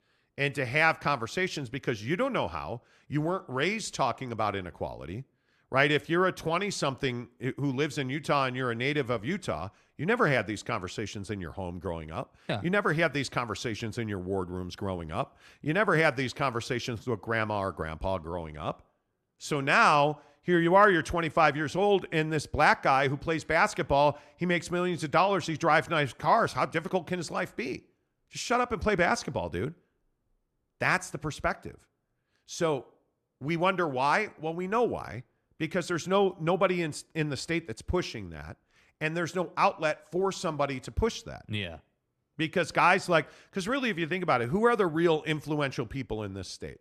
and to have conversations because you don't know how you weren't raised talking about inequality right if you're a 20-something who lives in utah and you're a native of utah you never had these conversations in your home growing up yeah. you never had these conversations in your ward rooms growing up you never had these conversations with grandma or grandpa growing up so now here you are. You're 25 years old, and this black guy who plays basketball, he makes millions of dollars. He drives nice cars. How difficult can his life be? Just shut up and play basketball, dude. That's the perspective. So we wonder why. Well, we know why. Because there's no nobody in, in the state that's pushing that, and there's no outlet for somebody to push that. Yeah. Because guys like, because really, if you think about it, who are the real influential people in this